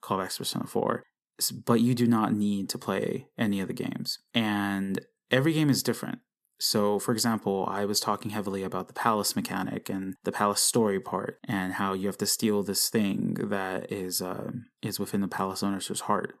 callbacks to persona 4 but you do not need to play any of the games and every game is different so, for example, I was talking heavily about the palace mechanic and the palace story part, and how you have to steal this thing that is, uh, is within the palace owner's heart.